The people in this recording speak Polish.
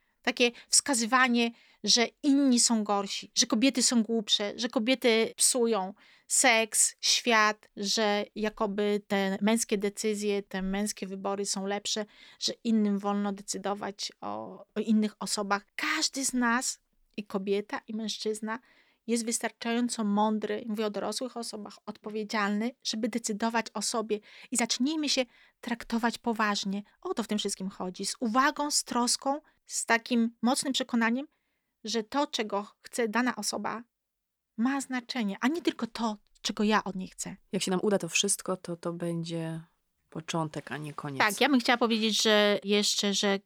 Takie wskazywanie. Że inni są gorsi, że kobiety są głupsze, że kobiety psują seks, świat, że jakoby te męskie decyzje, te męskie wybory są lepsze, że innym wolno decydować o, o innych osobach. Każdy z nas, i kobieta, i mężczyzna, jest wystarczająco mądry, mówię o dorosłych osobach, odpowiedzialny, żeby decydować o sobie i zacznijmy się traktować poważnie. O to w tym wszystkim chodzi. Z uwagą, z troską, z takim mocnym przekonaniem, że to, czego chce dana osoba, ma znaczenie, a nie tylko to, czego ja od niej chcę. Jak się nam uda to wszystko, to to będzie początek, a nie koniec. Tak, ja bym chciała powiedzieć, że jeszcze, że